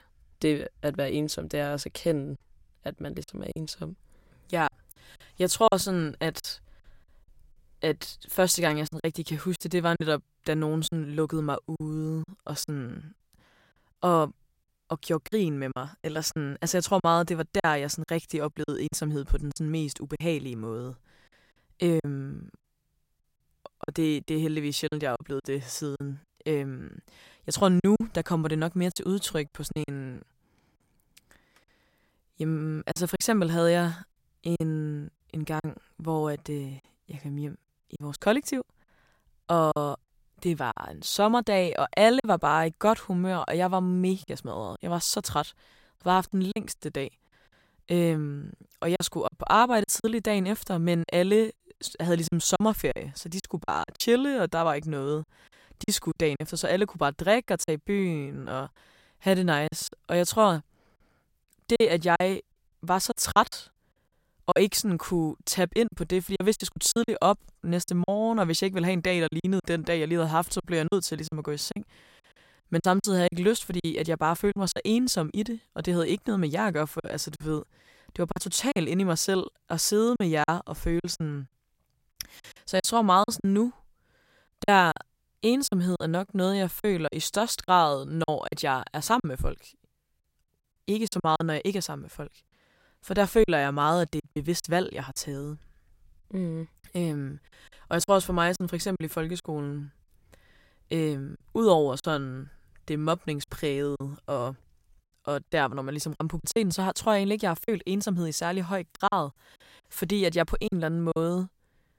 det at være ensom, det er også at erkende, at man ligesom er ensom. Ja. Jeg tror sådan, at at første gang, jeg sådan rigtig kan huske det, det var netop, da nogen sådan lukkede mig ude og sådan og, og gjorde grin med mig. Eller sådan. Altså, jeg tror meget, det var der, jeg sådan rigtig oplevede ensomhed på den sådan mest ubehagelige måde. Øhm, og det, det er heldigvis sjældent, jeg har oplevet det siden. Øhm, jeg tror nu, der kommer det nok mere til udtryk på sådan en... Jamen, altså for eksempel havde jeg en, en gang, hvor at, øh, jeg kom hjem i vores kollektiv, og det var en sommerdag, og alle var bare i godt humør, og jeg var mega smadret, jeg var så træt, jeg havde haft den længste dag, øhm, og jeg skulle op arbejde tidlig dagen efter, men alle havde ligesom sommerferie, så de skulle bare chille, og der var ikke noget, de skulle dagen efter, så alle kunne bare drikke og tage i byen, og have det nice, og jeg tror, det at jeg var så træt, og ikke kunne tabe ind på det, fordi jeg vidste, at jeg skulle tidligt op næste morgen, og hvis jeg ikke ville have en dag, der lignede den dag, jeg lige havde haft, så blev jeg nødt til ligesom at gå i seng. Men samtidig havde jeg ikke lyst, fordi at jeg bare følte mig så ensom i det, og det havde ikke noget med jer at gøre, for altså, ved, det var bare totalt ind i mig selv at sidde med jer og føle sådan. Så jeg tror meget sådan nu, der ensomhed er nok noget, jeg føler i størst grad, når at jeg er sammen med folk. Ikke så meget, når jeg ikke er sammen med folk. For der føler jeg meget, at det er et bevidst valg, jeg har taget. Mm. Øhm, og jeg tror også for mig, sådan for eksempel i folkeskolen, udover øhm, ud over sådan det mobningspræget og, og der, når man ligesom rammer puberteten, så har, tror jeg egentlig ikke, at jeg har følt ensomhed i særlig høj grad, fordi at jeg på en eller anden måde